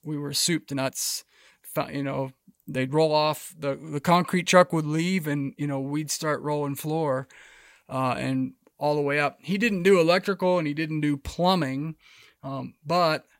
We were soup to nuts. You know, they'd roll off the the concrete truck would leave, and you know, we'd start rolling floor uh, and all the way up. He didn't do electrical and he didn't do plumbing, um, but